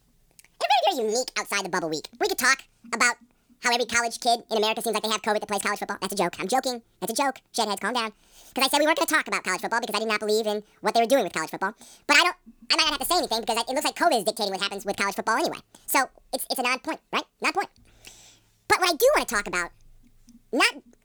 And a very, very unique outside the bubble week. We could talk about how every college kid in America seems like they have COVID that plays college football. That's a joke. I'm joking. That's a joke. Shed heads, calm down. Because I said we weren't going to talk about college football because I did not believe in what they were doing with college football. But I don't, I might not have to say anything because I, it looks like COVID is dictating what happens with college football anyway. So it's, it's a non-point, right? Non-point. But what I do want to talk about, not